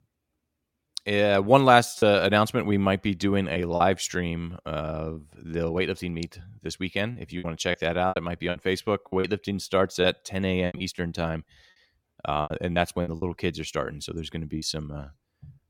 uh, one last uh, announcement we might be doing a live stream of the weightlifting meet this weekend if you want to check that out it might be on Facebook weightlifting starts at 10 a.m. Eastern time uh, and that's when the little kids are starting so there's gonna be some uh,